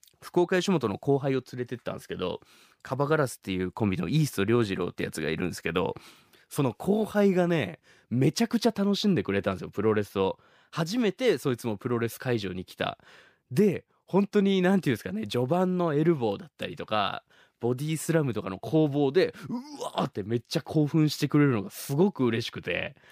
福岡吉本の後輩を連れてったんですけど、カバガラスっていうコンビのイーストジ次郎ってやつがいるんですけど、その後輩がね、めちゃくちゃ楽しんでくれたんですよ、プロレスを。初めて、そいつもプロレス会場に来た。で、本当に、なんていうんですかね、序盤のエルボーだったりとか、ボディスラムとかの攻防で、うわーってめっちゃ興奮してくれるのがすごく嬉しくて